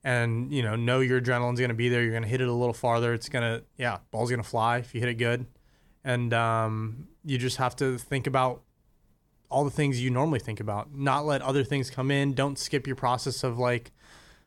and you know know your adrenaline's going to be there you're going to hit it a little farther it's going to yeah ball's going to fly if you hit it good and um, you just have to think about all the things you normally think about not let other things come in don't skip your process of like